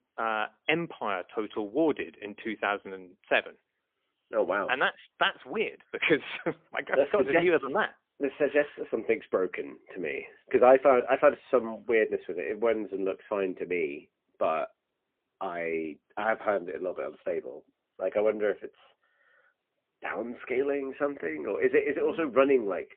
uh, Empire Total War did in two thousand and seven. Oh wow! And that's that's weird because my card is newer than that. This suggests that something's broken to me because I found I found some weirdness with it. It runs and looks fine to me, but I I have found it a little bit unstable. Like, I wonder if it's downscaling something, or is it is it mm. also running like